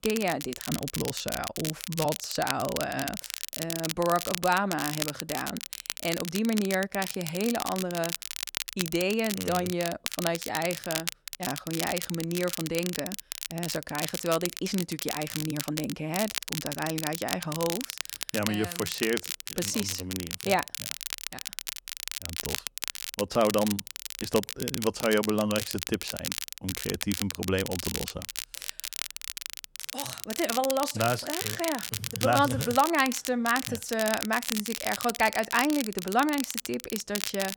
dit gaan oplossen? Of wat zou uh, uh, Barack Obama hebben gedaan? En op die manier krijg je hele andere ideeën mm. dan je vanuit je eigen, ja, gewoon je eigen manier van denken. Zou krijgen. Terwijl dit is natuurlijk je eigen manier van denken. Het komt uiteindelijk uit je eigen hoofd. Ja, maar je um, forceert op een andere manier of? Ja. Ja. Ja. ja, tof. Wat zou dan? Is dat, wat zou jouw belangrijkste tip zijn om creatief een probleem op te lossen? Och, Wat wel een lastige Laat... vraag. Het ja. bela- Laat... belangrijkste ja. maakt het uh, maakt het natuurlijk erg goed. Kijk, uiteindelijk de belangrijkste tip is dat je